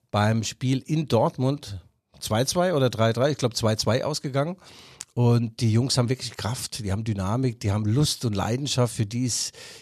beim Spiel in Dortmund 2-2 oder 3-3, ich glaube 2-2 ausgegangen und die Jungs haben wirklich Kraft, die haben Dynamik, die haben Lust und Leidenschaft, für die ist